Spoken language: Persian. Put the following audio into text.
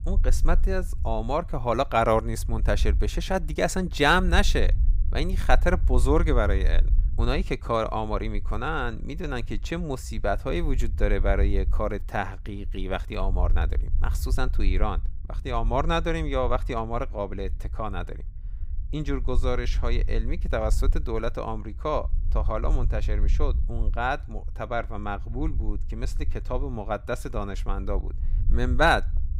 اون قسمتی از آمار که حالا قرار نیست منتشر بشه شاید دیگه اصلا جمع نشه و این خطر بزرگ برای علم اونایی که کار آماری میکنن میدونن که چه مصیبت هایی وجود داره برای کار تحقیقی وقتی آمار نداریم مخصوصا تو ایران وقتی آمار نداریم یا وقتی آمار قابل اتکا نداریم اینجور گزارش های علمی که توسط دولت آمریکا تا حالا منتشر میشد اونقدر معتبر و مقبول بود که مثل کتاب مقدس دانشمندا بود من بعد